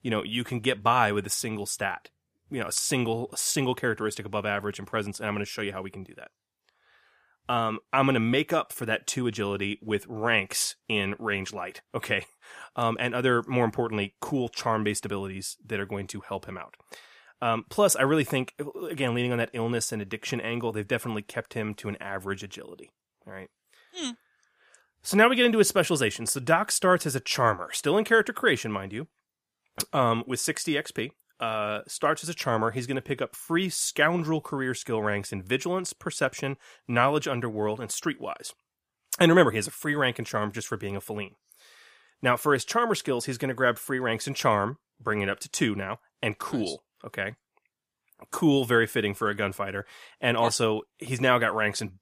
you know you can get by with a single stat you know a single a single characteristic above average in presence and i'm going to show you how we can do that um i'm going to make up for that 2 agility with ranks in range light okay um and other more importantly cool charm based abilities that are going to help him out um, plus, I really think, again, leaning on that illness and addiction angle, they've definitely kept him to an average agility. All right. Mm. So now we get into his specialization. So Doc starts as a charmer, still in character creation, mind you, um, with 60 XP. Uh, starts as a charmer. He's going to pick up free scoundrel career skill ranks in Vigilance, Perception, Knowledge Underworld, and Streetwise. And remember, he has a free rank in charm just for being a Feline. Now, for his charmer skills, he's going to grab free ranks in charm, bring it up to two now, and cool. Nice. Okay, cool. Very fitting for a gunfighter, and also he's now got ranks in